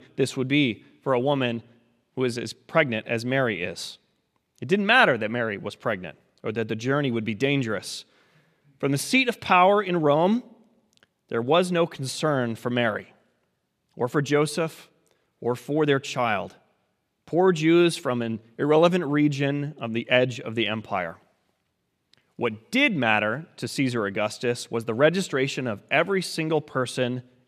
this would be for a woman who is as pregnant as Mary is. It didn't matter that Mary was pregnant or that the journey would be dangerous. From the seat of power in Rome, there was no concern for Mary or for Joseph or for their child, poor Jews from an irrelevant region of the edge of the empire. What did matter to Caesar Augustus was the registration of every single person